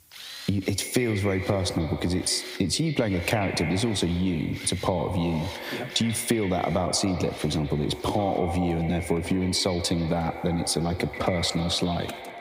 you, it feels very personal because it's, it's you playing a character but it's also you, it's a part of you do you feel that about Seedlip for example that it's part of you and therefore if you're insulting that then it's a, like a personal slight.